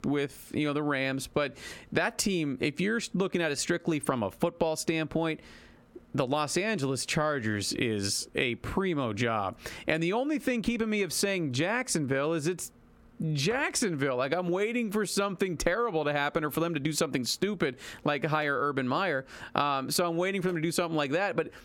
with you know the Rams but that team if you're looking at it strictly from a football standpoint the Los Angeles Chargers is a primo job and the only thing keeping me of saying Jacksonville is it's Jacksonville, like I'm waiting for something terrible to happen, or for them to do something stupid like hire Urban Meyer. Um, so I'm waiting for them to do something like that. But